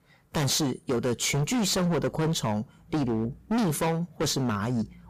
。但是有的群聚生活的昆虫，例如蜜蜂或是蚂蚁